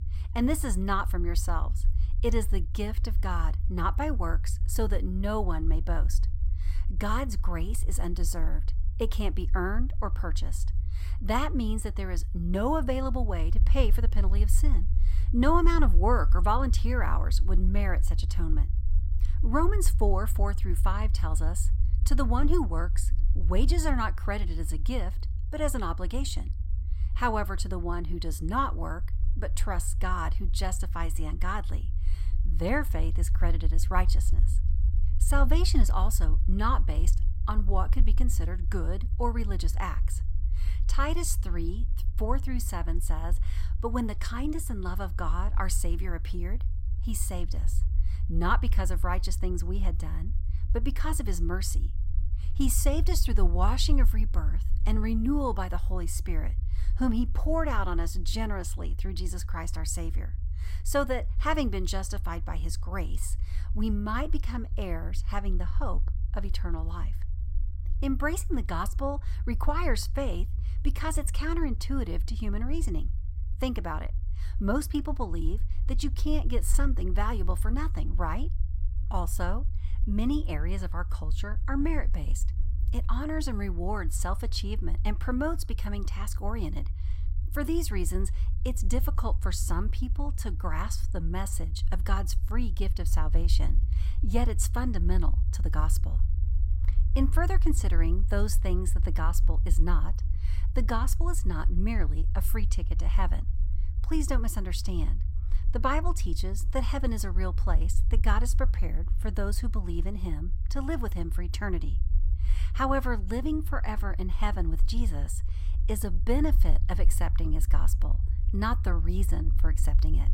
And this is not from yourselves. It is the gift of God, not by works, so that no one may boast. God's grace is undeserved. It can't be earned or purchased. That means that there is no available way to pay for the penalty of sin. No amount of work or volunteer hours would merit such atonement. Romans 4 4 through 5 tells us, To the one who works, wages are not credited as a gift, but as an obligation. However, to the one who does not work, but trusts God who justifies the ungodly, their faith is credited as righteousness. Salvation is also not based on what could be considered good or religious acts. Titus 3 4 through 7 says, But when the kindness and love of God, our Savior, appeared, He saved us, not because of righteous things we had done, but because of His mercy. He saved us through the washing of rebirth and renewal by the Holy Spirit, whom He poured out on us generously through Jesus Christ our Savior, so that, having been justified by His grace, we might become heirs, having the hope of eternal life. Embracing the gospel requires faith because it's counterintuitive to human reasoning. Think about it. Most people believe that you can't get something valuable for nothing, right? Also, many areas of our culture are merit based. It honors and rewards self achievement and promotes becoming task oriented. For these reasons, it's difficult for some people to grasp the message of God's free gift of salvation, yet, it's fundamental to the gospel. In further considering those things that the gospel is not, the gospel is not merely a free ticket to heaven. Please don't misunderstand. The Bible teaches that heaven is a real place that God has prepared for those who believe in Him to live with Him for eternity. However, living forever in heaven with Jesus is a benefit of accepting His gospel, not the reason for accepting it.